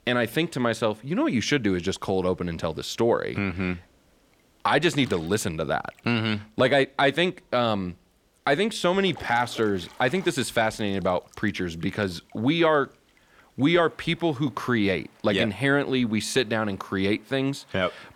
and I think to myself, You know what you should do is just cold open and tell the story. Mm-hmm. I just need to listen to that. Mm-hmm. like I, I think um, I think so many pastors, I think this is fascinating about preachers because we are we are people who create. like yep. inherently, we sit down and create things, yep.